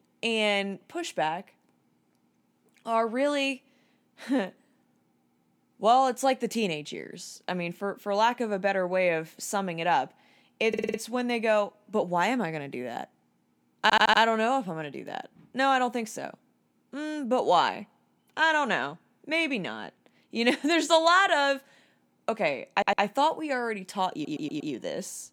and pushback are really well it's like the teenage years i mean for for lack of a better way of summing it up it's when they go but why am i going to do that i don't know if i'm going to do that no i don't think so Mm, but why? I don't know. Maybe not. You know, there's a lot of. Okay, I thought we already taught you this,